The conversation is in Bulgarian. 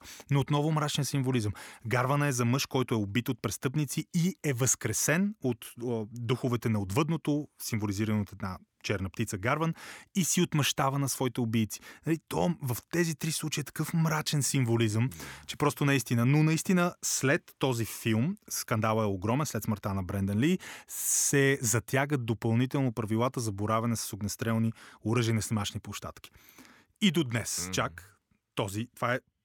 Но отново мрачен символизъм. Гарвана е за мъж, който е убит от престъпници и е възкресен от духовете на отвъдното, символизиран от една... Черна птица Гарван, и си отмъщава на своите убийци. то в тези три случая е такъв мрачен символизъм, mm-hmm. че просто наистина, но наистина след този филм, скандала е огромен, след смъртта на Брендан Ли, се затягат допълнително правилата за боравене с огнестрелни оръжия на снимачни площадки. И до днес. Mm-hmm. Чак този, това е